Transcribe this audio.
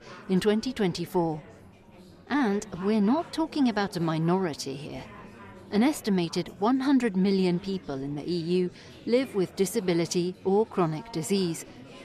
in 2024. And we're not talking about a minority here. An estimated 100 million people in the EU live with disability or chronic disease.